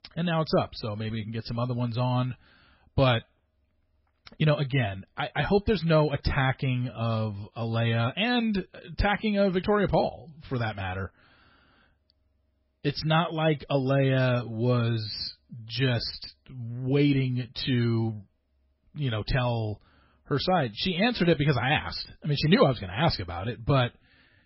and now it's up so maybe we can get some other ones on but you know again I, I hope there's no attacking of alea and attacking of victoria paul for that matter it's not like alea was just waiting to you know tell her side she answered it because i asked i mean she knew i was going to ask about it but